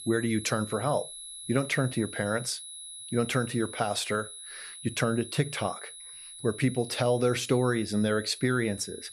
where do you turn for help? You don't turn to your parents. You don't turn to your pastor. You turn to TikTok where people tell their stories and their experiences